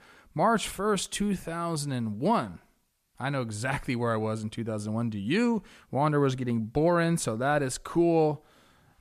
March first, two thousand and one. I know exactly where I was in two thousand and one. Do you? Wander was getting boring, so that is cool.